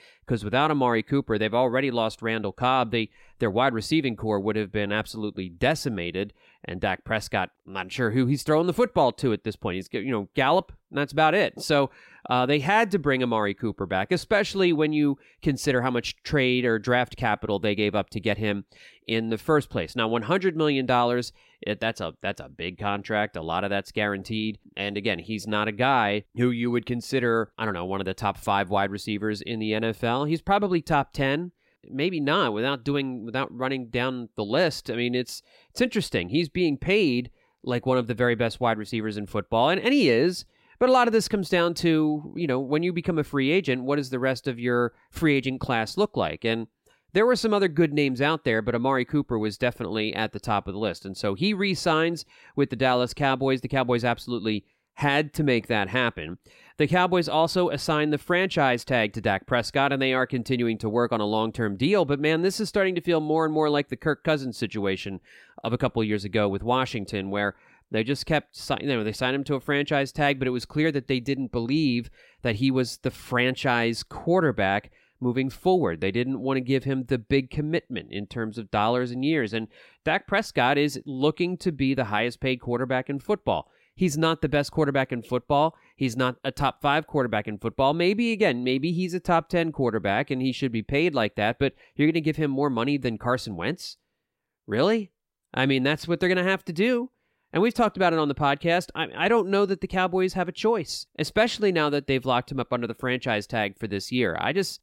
Because without Amari Cooper, they've already lost Randall Cobb. They their wide receiving core would have been absolutely decimated. And Dak Prescott, I'm not sure who he's throwing the football to at this point. He's you know Gallup, and that's about it. So uh, they had to bring Amari Cooper back, especially when you consider how much trade or draft capital they gave up to get him in the first place. Now, 100 million dollars. It, that's a that's a big contract. A lot of that's guaranteed. And again, he's not a guy who you would consider. I don't know one of the top five wide receivers in the NFL. He's probably top ten, maybe not. Without doing without running down the list, I mean, it's it's interesting. He's being paid like one of the very best wide receivers in football, and and he is. But a lot of this comes down to you know when you become a free agent, what does the rest of your free agent class look like? And there were some other good names out there, but Amari Cooper was definitely at the top of the list. And so he re-signs with the Dallas Cowboys. The Cowboys absolutely had to make that happen. The Cowboys also assigned the franchise tag to Dak Prescott and they are continuing to work on a long-term deal. But man, this is starting to feel more and more like the Kirk Cousins situation of a couple of years ago with Washington where they just kept, you know, they signed him to a franchise tag, but it was clear that they didn't believe that he was the franchise quarterback. Moving forward, they didn't want to give him the big commitment in terms of dollars and years. And Dak Prescott is looking to be the highest paid quarterback in football. He's not the best quarterback in football. He's not a top five quarterback in football. Maybe, again, maybe he's a top 10 quarterback and he should be paid like that. But you're going to give him more money than Carson Wentz? Really? I mean, that's what they're going to have to do. And we've talked about it on the podcast. I, I don't know that the Cowboys have a choice, especially now that they've locked him up under the franchise tag for this year. I just,